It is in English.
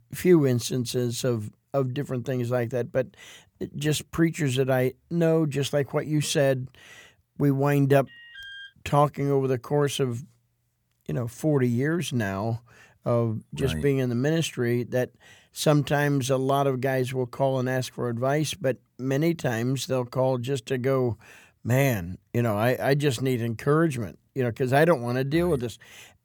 few instances of of different things like that. but just preachers that I know, just like what you said, we wind up talking over the course of you know forty years now of just right. being in the ministry that sometimes a lot of guys will call and ask for advice but many times they'll call just to go man you know i, I just need encouragement you know because i don't want to deal right. with